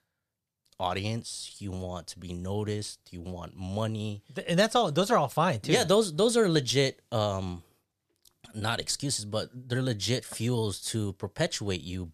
audience you want to be noticed you want money and that's all those are all fine too yeah those those are legit um not excuses but they're legit fuels to perpetuate you